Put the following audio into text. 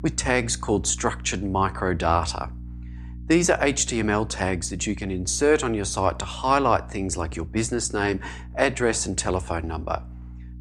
with tags called structured microdata. These are HTML tags that you can insert on your site to highlight things like your business name, address and telephone number.